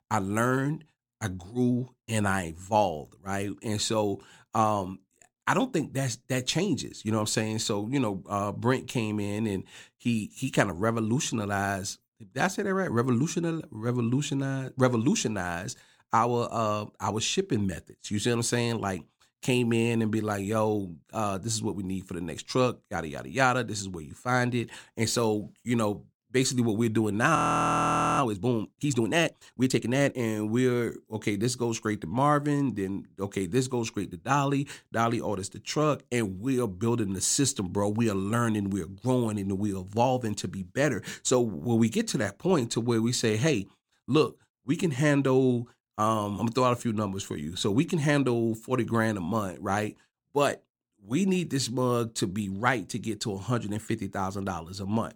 I learned, I grew, and I evolved, right? And so, um, I don't think that's that changes, you know what I'm saying? So, you know, uh, Brent came in and he he kind of revolutionized. Did I say that right? Revolution, revolutionized revolutionize our uh our shipping methods. You see what I'm saying? Like came in and be like, yo, uh, this is what we need for the next truck, yada yada yada, this is where you find it. And so, you know. Basically what we're doing now is boom, he's doing that. We're taking that and we're okay, this goes great to Marvin, then okay, this goes great to Dolly. Dolly orders the truck and we're building the system, bro. We are learning, we're growing and we're evolving to be better. So when we get to that point to where we say, hey, look, we can handle, um, I'm gonna throw out a few numbers for you. So we can handle forty grand a month, right? But we need this mug to be right to get to one hundred and fifty thousand dollars a